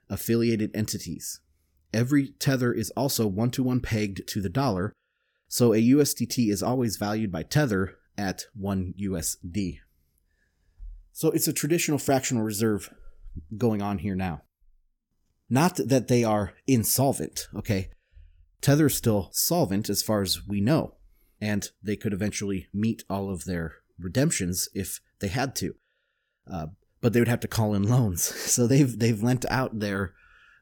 affiliated entities. Every tether is also one-to-one pegged to the dollar, so a USDT is always valued by Tether at one USD. So it's a traditional fractional reserve going on here now. Not that they are insolvent, okay? Tether's still solvent as far as we know, and they could eventually meet all of their redemptions if they had to. Uh but they would have to call in loans, so they've they've lent out their